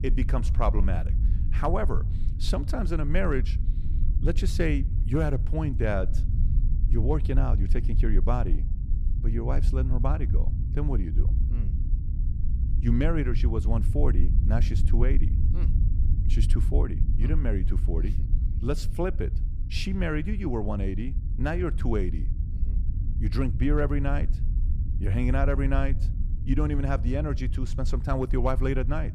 it becomes problematic however sometimes in a marriage let's just say you're at a point that you're working out you're taking care of your body but your wife's letting her body go then what do you do mm. You married her, she was 140, now she's 280. Mm. She's 240. You mm. didn't marry 240. Let's flip it. She married you, you were 180, now you're 280. Mm-hmm. You drink beer every night, you're hanging out every night. You don't even have the energy to spend some time with your wife late at